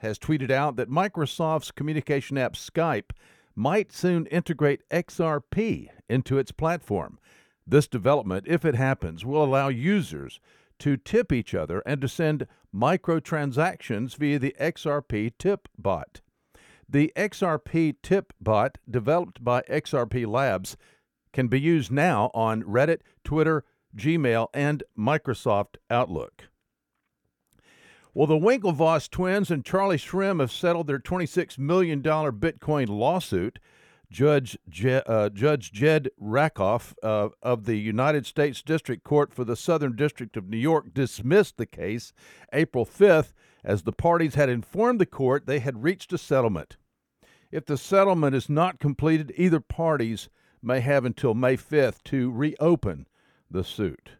has tweeted out that Microsoft's communication app Skype. Might soon integrate XRP into its platform. This development, if it happens, will allow users to tip each other and to send microtransactions via the XRP tip bot. The XRP tip bot, developed by XRP Labs, can be used now on Reddit, Twitter, Gmail, and Microsoft Outlook. Well, the Winklevoss twins and Charlie Shrim have settled their $26 million Bitcoin lawsuit. Judge, Je- uh, Judge Jed Rakoff uh, of the United States District Court for the Southern District of New York dismissed the case April 5th as the parties had informed the court they had reached a settlement. If the settlement is not completed, either parties may have until May 5th to reopen the suit.